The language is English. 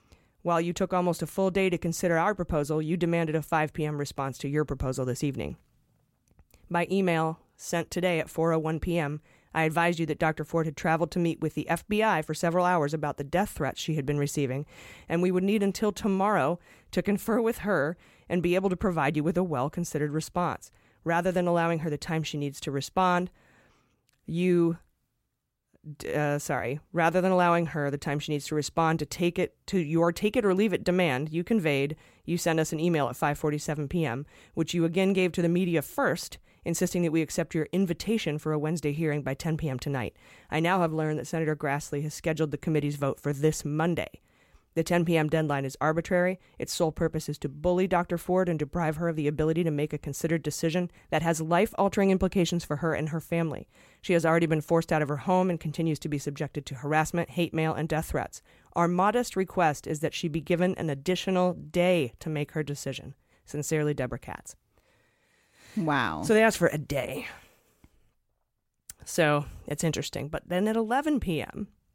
while you took almost a full day to consider our proposal you demanded a 5pm response to your proposal this evening my email sent today at 4:01pm I advised you that Dr. Ford had traveled to meet with the FBI for several hours about the death threats she had been receiving, and we would need until tomorrow to confer with her and be able to provide you with a well-considered response. Rather than allowing her the time she needs to respond, you—sorry—rather uh, than allowing her the time she needs to respond to take it to your take-it-or-leave-it demand, you conveyed, you send us an email at 5:47 p.m., which you again gave to the media first. Insisting that we accept your invitation for a Wednesday hearing by 10 p.m. tonight. I now have learned that Senator Grassley has scheduled the committee's vote for this Monday. The 10 p.m. deadline is arbitrary. Its sole purpose is to bully Dr. Ford and deprive her of the ability to make a considered decision that has life altering implications for her and her family. She has already been forced out of her home and continues to be subjected to harassment, hate mail, and death threats. Our modest request is that she be given an additional day to make her decision. Sincerely, Deborah Katz. Wow. So they asked for a day. So it's interesting. But then at eleven PM